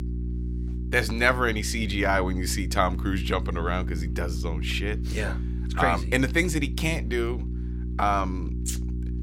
there's never any CGI when you see Tom Cruise jumping around because he does his own shit. Yeah. It's crazy. Um, and the things that he can't do. Um,